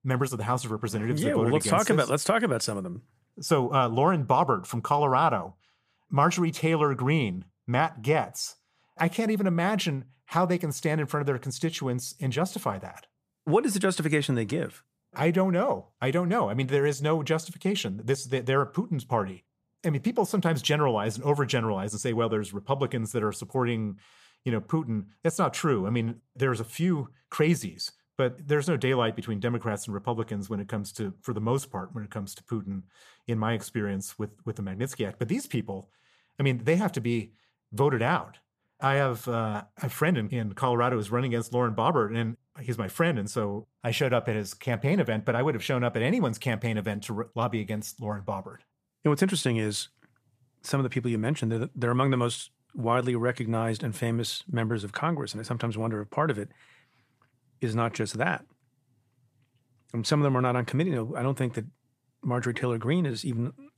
members of the House of Representatives? yeah that voted well, let's against talk this? about let's talk about some of them. So uh, Lauren Bobbert from Colorado, Marjorie Taylor Green, Matt Getz. I can't even imagine how they can stand in front of their constituents and justify that. What is the justification they give? I don't know. I don't know. I mean there is no justification. this they're a Putin's party. I mean, people sometimes generalize and overgeneralize and say, well, there's Republicans that are supporting you know, Putin. That's not true. I mean, there's a few crazies, but there's no daylight between Democrats and Republicans when it comes to, for the most part, when it comes to Putin, in my experience with, with the Magnitsky Act. But these people, I mean, they have to be voted out. I have uh, a friend in, in Colorado who's running against Lauren Bobbert, and he's my friend. And so I showed up at his campaign event, but I would have shown up at anyone's campaign event to re- lobby against Lauren Bobbert. And what's interesting is some of the people you mentioned—they're the, they're among the most widely recognized and famous members of Congress—and I sometimes wonder if part of it is not just that. And Some of them are not on committee. You know, I don't think that Marjorie Taylor Greene is even